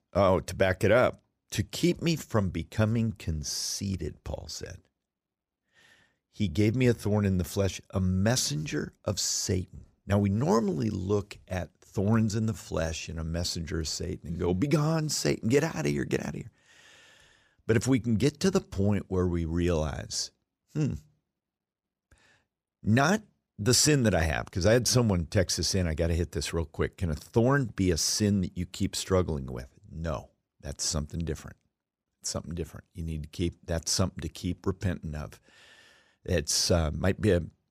oh, to back it up, to keep me from becoming conceited, Paul said, He gave me a thorn in the flesh, a messenger of Satan. Now, we normally look at thorns in the flesh and a messenger of Satan and go, Begone, Satan, get out of here, get out of here. But if we can get to the point where we realize, hmm, not the sin that i have cuz i had someone text us in i got to hit this real quick can a thorn be a sin that you keep struggling with no that's something different it's something different you need to keep that's something to keep repenting of it's uh, might be a